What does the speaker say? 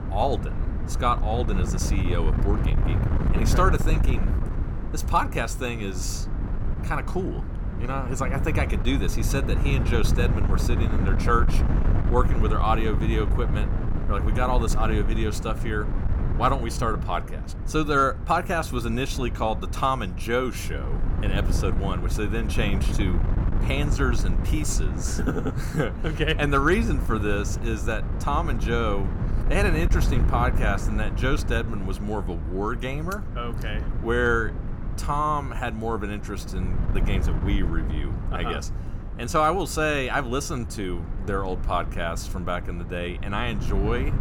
Alden. Scott Alden is the CEO of Board Game Geek. And okay. he started thinking this podcast thing is kind of cool. You know, he's like, I think I could do this. He said that he and Joe Stedman were sitting in their church, working with their audio video equipment. We're like, we got all this audio video stuff here. Why don't we start a podcast? So their podcast was initially called the Tom and Joe Show in episode one, which they then changed to Panzers and Pieces. okay. and the reason for this is that Tom and Joe they had an interesting podcast, and in that Joe Stedman was more of a war gamer. Okay. Where. Tom had more of an interest in the games that we review, uh-huh. I guess. And so I will say, I've listened to their old podcasts from back in the day, and I enjoy